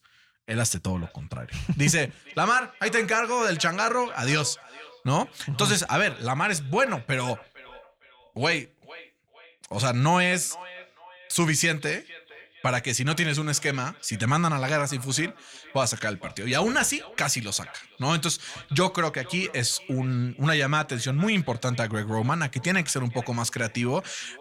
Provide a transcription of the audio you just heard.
él hace todo lo contrario dice Lamar ahí te encargo del changarro adiós ¿no? Entonces, a ver, Lamar es bueno, pero, güey, o sea, no es suficiente para que si no tienes un esquema, si te mandan a la guerra sin fusil, puedas sacar el partido. Y aún así, casi lo saca, ¿no? Entonces, yo creo que aquí es un, una llamada de atención muy importante a Greg Roman, a que tiene que ser un poco más creativo.